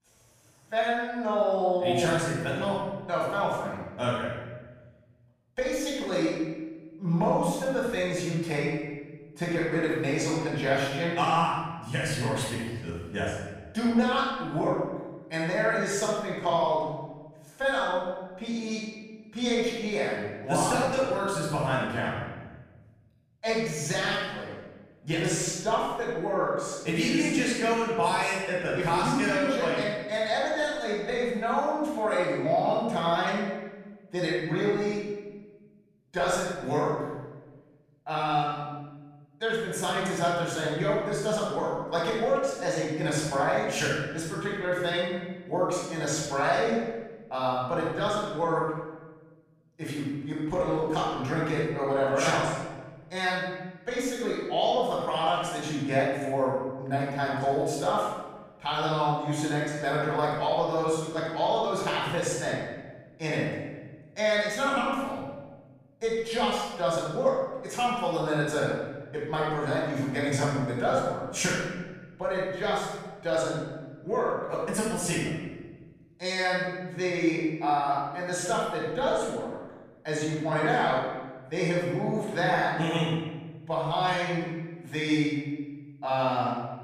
phenyl- Are you trying to say fentanyl? No, phenylphfreene. Okay. Basically, most of the things you take. To get rid of nasal congestion. Ah, yes, you are speaking to the yes. Do not work. And there is something called fennel P-E P H E N. The stuff that works is behind the counter. Exactly. Yes. The stuff that works. If you is, can just go and buy it at the Costco, ju- like- and, and evidently they've known for a long time that it really doesn't work. Um there's been scientists out there saying, yo, this doesn't work. Like it works as a, in a spray. Sure. This particular thing works in a spray. Um, but it doesn't work. If you, you put a little cup and drink it or whatever sure. else. And basically all of the products that you get for nighttime cold stuff, Tylenol, Mucinex, Benadryl, like all of those, like all of those have this thing in it and it's not harmful. It just doesn't work. It's harmful. in that it's a, it might prevent you from getting something that does work. Sure, but it just doesn't work. Oh, it's a placebo, and the uh, and the stuff that does work, as you pointed out, they have moved that mm-hmm. behind the uh,